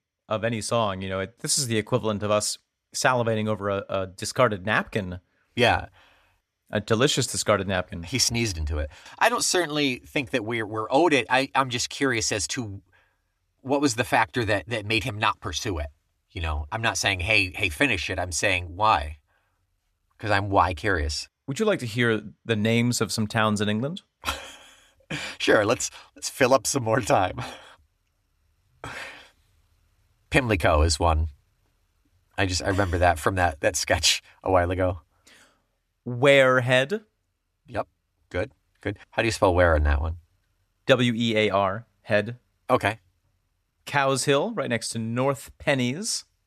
of any song. You know, it, this is the equivalent of us salivating over a, a discarded napkin. Yeah a delicious discarded napkin he sneezed into it i don't certainly think that we're, we're owed it I, i'm just curious as to what was the factor that, that made him not pursue it you know i'm not saying hey hey finish it i'm saying why because i'm why curious would you like to hear the names of some towns in england sure let's, let's fill up some more time pimlico is one i just i remember that from that that sketch a while ago Warehead. yep good good how do you spell where in on that one w-e-a-r head okay cows hill right next to north pennies